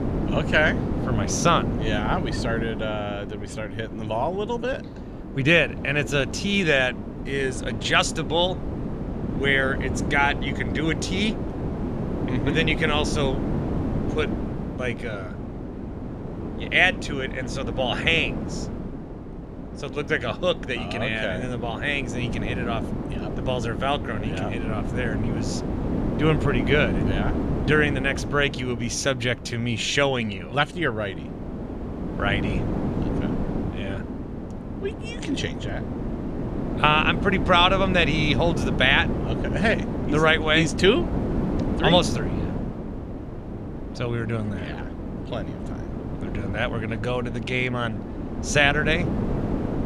Okay. For my son. Yeah, we started uh did we start hitting the ball a little bit? We did. And it's a tee that is adjustable. Where it's got, you can do a T, mm-hmm. but then you can also put like a, you add to it, and so the ball hangs. So it looks like a hook that you oh, can okay. add, and then the ball hangs, and you can hit it off. Yeah, The balls are Velcro, and he yep. can hit it off there. And he was doing pretty good. And yeah. during the next break, you will be subject to me showing you. Lefty or righty? Righty. Okay. Yeah. Well, you can change that. Uh, I'm pretty proud of him that he holds the bat. Okay. Hey, the right way. He's two, three? almost three. Yeah. So we were doing that. Yeah. Plenty of time. We're doing that. We're going to go to the game on Saturday.